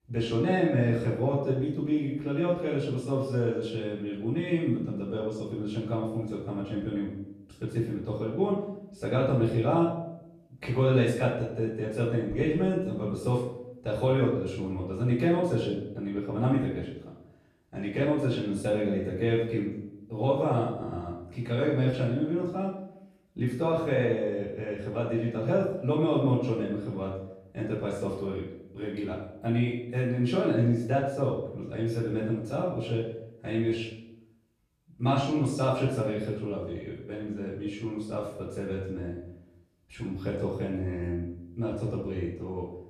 בשונה מחברות B2B כלליות כאלה, שבסוף זה איזה שהם ארגונים, אתה מדבר בסוף עם איזה שהם כמה פונקציות, כמה צ'מפיונים ספציפיים בתוך הארגון, סגרת מכירה, כגודל העסקה תייצר את האינגייג'מנט, אבל בסוף אתה יכול להיות איזה שורימות. אז אני כן רוצה ש... אני בכוונה מתעקש איתך. אני כן רוצה שננסה רגע להתעכב, כי... רוב ה... הה... כי כרגע, מאיך שאני מבין אותך, לפתוח אה, אה, חברת דיגיטל הרס לא מאוד מאוד שונה מחברת אנטרפרייז רג... סופטורי רגילה. אני, אני, אני שואל, and is that so, כאילו, האם זה באמת המצב, או שהאם יש משהו נוסף שצריך איכשהו להביא, בין אם זה מישהו נוסף בצוות מ... שהוא מומחה תוכן אה, מארצות הברית, או